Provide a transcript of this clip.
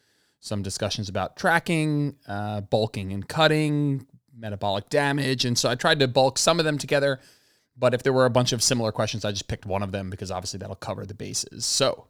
some discussions about tracking uh, bulking and cutting metabolic damage and so i tried to bulk some of them together but if there were a bunch of similar questions, I just picked one of them because obviously that'll cover the bases. So